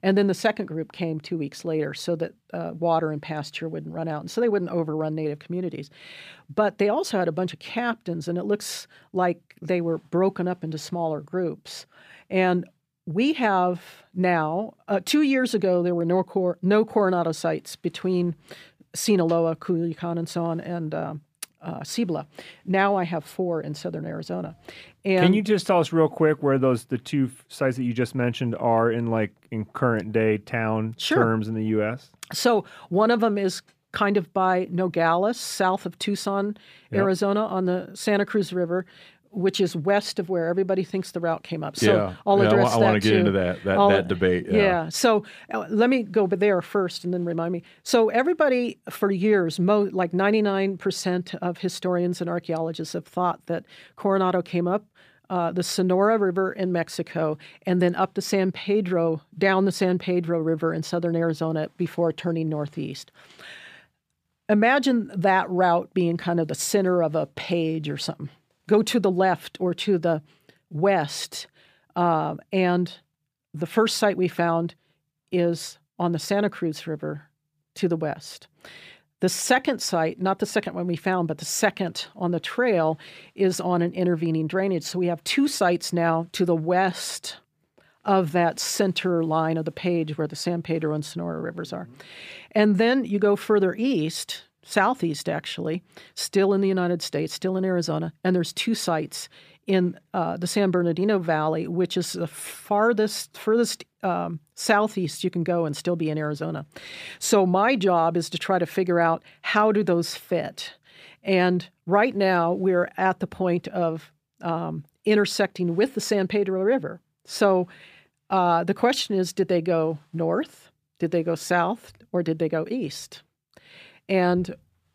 And then the second group came two weeks later, so that uh, water and pasture wouldn't run out, and so they wouldn't overrun Native communities. But they also had a bunch of captains, and it looks like they were broken up into smaller groups. And we have now uh, two years ago there were no cor- no Coronado sites between Sinaloa, Culiacan, and so on, and uh, Sibla, uh, now I have four in Southern Arizona. And Can you just tell us real quick where those the two sites that you just mentioned are in like in current day town sure. terms in the U.S.? So one of them is kind of by Nogales, south of Tucson, Arizona, yep. on the Santa Cruz River. Which is west of where everybody thinks the route came up. So yeah. I'll address yeah, I w- I that. I want to get into that, that, that debate. Yeah. yeah. So uh, let me go there first and then remind me. So, everybody for years, mo- like 99% of historians and archaeologists have thought that Coronado came up uh, the Sonora River in Mexico and then up the San Pedro, down the San Pedro River in southern Arizona before turning northeast. Imagine that route being kind of the center of a page or something. Go to the left or to the west, uh, and the first site we found is on the Santa Cruz River to the west. The second site, not the second one we found, but the second on the trail, is on an intervening drainage. So we have two sites now to the west of that center line of the page where the San Pedro and Sonora rivers are. And then you go further east. Southeast actually, still in the United States, still in Arizona, and there's two sites in uh, the San Bernardino Valley, which is the farthest furthest um, southeast you can go and still be in Arizona. So my job is to try to figure out how do those fit. And right now we're at the point of um, intersecting with the San Pedro River. So uh, the question is, did they go north? Did they go south or did they go east? And